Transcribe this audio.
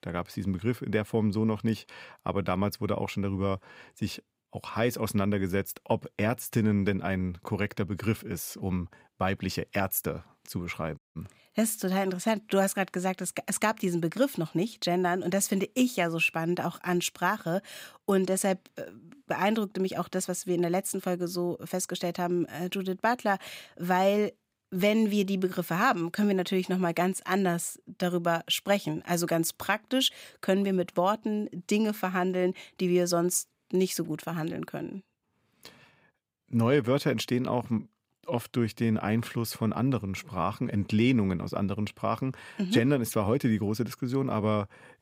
Da gab es diesen Begriff in der Form so noch nicht, aber damals wurde auch schon darüber sich auch heiß auseinandergesetzt, ob Ärztinnen denn ein korrekter Begriff ist, um weibliche Ärzte zu beschreiben. Das ist total interessant. Du hast gerade gesagt, es gab diesen Begriff noch nicht Gendern, und das finde ich ja so spannend auch an Sprache. Und deshalb beeindruckte mich auch das, was wir in der letzten Folge so festgestellt haben, Judith Butler, weil wenn wir die Begriffe haben, können wir natürlich noch mal ganz anders darüber sprechen. Also ganz praktisch können wir mit Worten Dinge verhandeln, die wir sonst nicht so gut verhandeln können. Neue Wörter entstehen auch oft durch den Einfluss von anderen Sprachen, Entlehnungen aus anderen Sprachen. Mhm. Gendern ist zwar heute die große Diskussion, aber